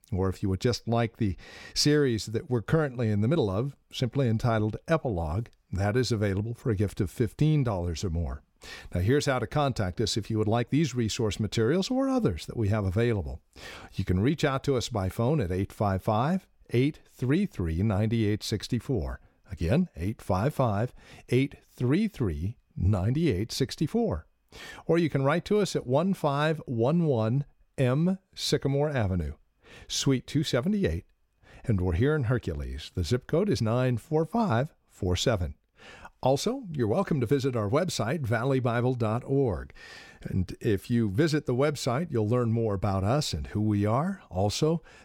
Or if you would just like the series that we're currently in the middle of, simply entitled Epilogue, that is available for a gift of $15 or more. Now, here's how to contact us if you would like these resource materials or others that we have available. You can reach out to us by phone at 855-833-9864. Again, 855-833-9864. Or you can write to us at 1511-M Sycamore Avenue. Suite 278, and we're here in Hercules. The zip code is 94547. Also, you're welcome to visit our website, valleybible.org. And if you visit the website, you'll learn more about us and who we are. Also,